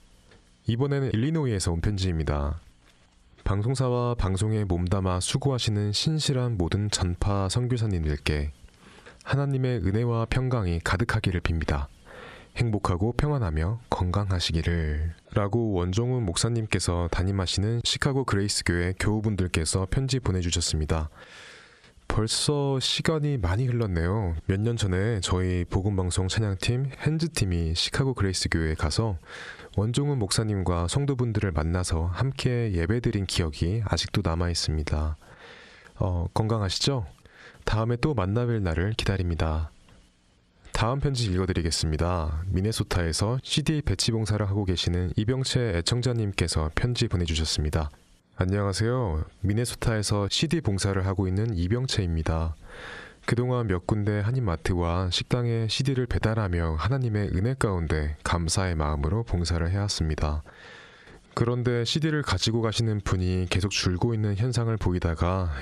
이번에는 일리노이에서 온 편지입니다. 방송사와 방송에 몸담아 수고하시는 신실한 모든 전파 성교사님들께 하나님의 은혜와 평강이 가득하기를 빕니다. 행복하고 평안하며 건강하시기를. 라고 원종훈 목사님께서 담임하시는 시카고 그레이스 교회 교우분들께서 편지 보내주셨습니다. 벌써 시간이 많이 흘렀네요. 몇년 전에 저희 복음방송 찬양팀 핸즈팀이 시카고 그레이스 교회에 가서 원종훈 목사님과 성도분들을 만나서 함께 예배드린 기억이 아직도 남아 있습니다. 어, 건강하시죠? 다음에 또 만나뵐 날을 기다립니다. 다음 편지 읽어드리겠습니다. 미네소타에서 cd 배치 봉사를 하고 계시는 이병채 애청자님께서 편지 보내주셨습니다. 안녕하세요. 미네소타에서 cd 봉사를 하고 있는 이병채입니다. 그동안 몇 군데 한인 마트와 식당에 CD를 배달하며 하나님의 은혜 가운데 감사의 마음으로 봉사를 해왔습니다. 그런데 CD를 가지고 가시는 분이 계속 줄고 있는 현상을 보이다가